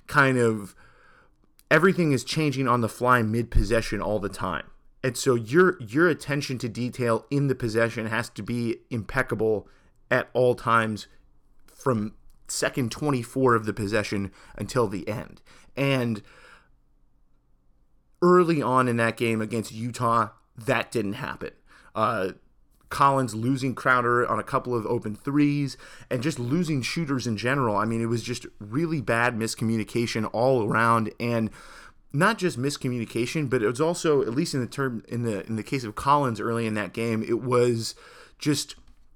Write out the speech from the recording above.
kind of everything is changing on the fly mid possession all the time. And so your your attention to detail in the possession has to be impeccable at all times from second 24 of the possession until the end. And early on in that game against Utah that didn't happen. Uh Collins losing Crowder on a couple of open threes and just losing shooters in general. I mean, it was just really bad miscommunication all around and not just miscommunication, but it was also at least in the term in the in the case of Collins early in that game, it was just